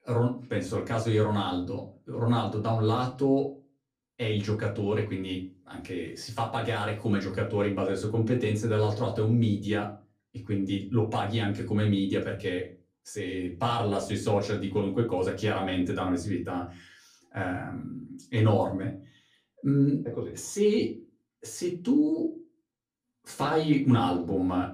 penso al caso di Ronaldo, Ronaldo da un lato è il giocatore, quindi anche si fa pagare come giocatore in base alle sue competenze, dall'altro lato è un media e quindi lo paghi anche come media perché se parla sui social di qualunque cosa chiaramente dà una visibilità ehm, enorme. È così. Se, se tu... Fai un album